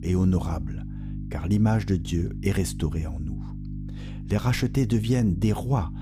et honorable, car l'image de Dieu est restaurée en nous. Les rachetés deviennent des rois,